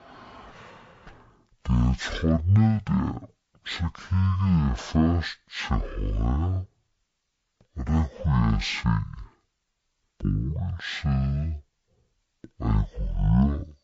Da jeg trådte ned der, så kiggede jeg først til højre, og der kunne jeg se bolet sidde, og jeg kunne høre